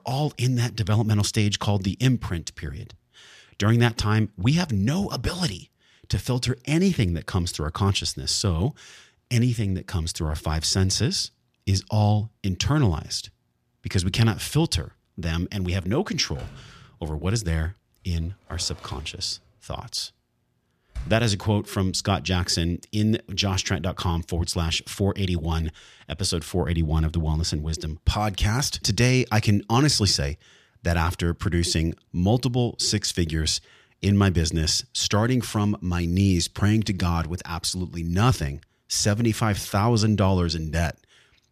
all in that developmental stage called the imprint period, during that time, we have no ability to filter anything that comes through our consciousness. So, anything that comes through our five senses is all internalized because we cannot filter them and we have no control over what is there in our subconscious thoughts that is a quote from scott jackson in joshtrent.com forward slash 481 episode 481 of the wellness and wisdom podcast today i can honestly say that after producing multiple six figures in my business starting from my knees praying to god with absolutely nothing $75,000 in debt in